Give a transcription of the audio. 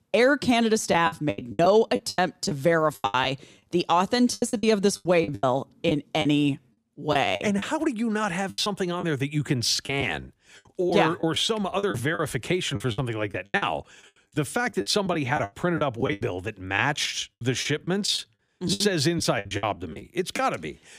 Air Canada staff made no attempt to verify the authenticity of this waybill in any way. And how do you not have something on there that you can scan or yeah. or some other verification for something like that? Now, the fact that somebody had a printed up waybill that matched the shipments mm-hmm. says inside job to me. It's got to be.